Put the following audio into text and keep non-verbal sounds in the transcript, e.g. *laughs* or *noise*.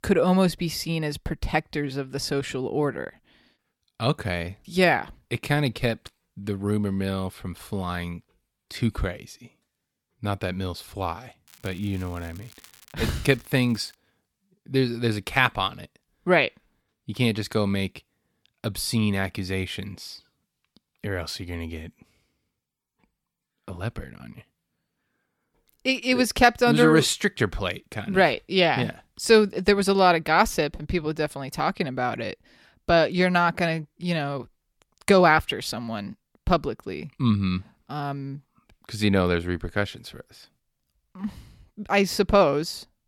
could almost be seen as protectors of the social order. okay yeah it kind of kept the rumor mill from flying. Too crazy. Not that Mills fly, but you know what I mean. It *laughs* kept things, there's there's a cap on it. Right. You can't just go make obscene accusations or else you're going to get a leopard on you. It, it, it was kept it was under a restrictor plate, kind of. Right. Yeah. yeah. So there was a lot of gossip and people definitely talking about it, but you're not going to, you know, go after someone publicly. hmm. Um, because you know there's repercussions for this, I suppose.